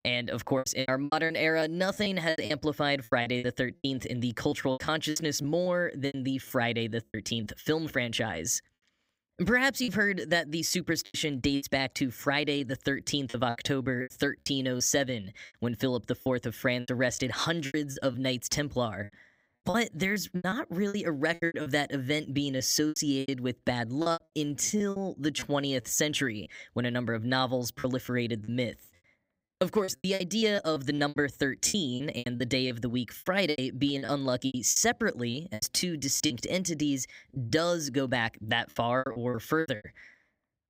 And of course, in our modern era, nothing has amplified Friday the 13th in the cultural consciousness more than the Friday the 13th film franchise. Perhaps you've heard that the superstition dates back to Friday the 13th of October, 1307, when Philip IV of France arrested hundreds of Knights Templar. But there's not really a record of that event being associated with bad luck until the 20th century, when a number of novels proliferated the myth. Of course, the idea of the number 13 and the day of the week Friday being unlucky separately as two distinct entities does go back that far or further.